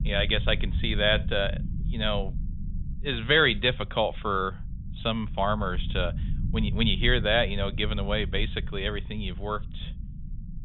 Yeah, I guess I can see that. Uh, you know, it's very difficult for some farmers to when you, when you hear that, you know, giving away basically everything you've worked